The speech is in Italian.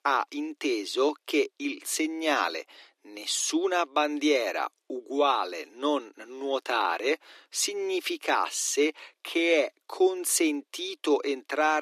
ha inteso che il segnale nessuna bandiera uguale non nuotare significasse che è consentito